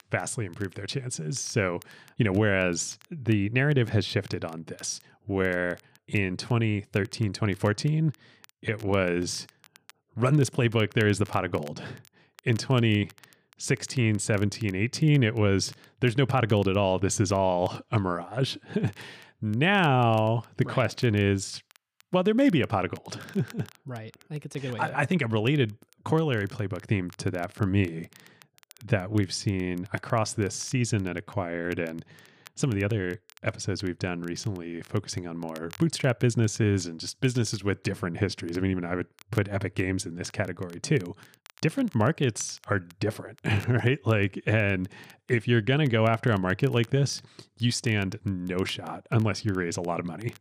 vastly improved their chances. So, you know, whereas the narrative has shifted on this, where in 2013, 2014, it was run this playbook, there is the pot of gold. In 2016, 17, 18, it was there's no pot of gold at all. This is all a mirage. now, the right. question is, well, there may be a pot of gold, right? I think it's a good way. To- I, I think a related corollary playbook theme to that for me. That we've seen across this season at Acquired and some of the other episodes we've done recently, focusing on more bootstrap businesses and just businesses with different histories. I mean, even I would put Epic Games in this category too. Different markets are different, right? Like, and if you're going to go after a market like this, you stand no shot unless you raise a lot of money.